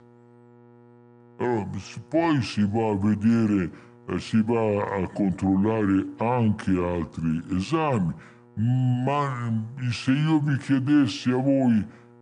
allora, poi si va a vedere si va a controllare anche altri esami ma se io vi chiedessi a voi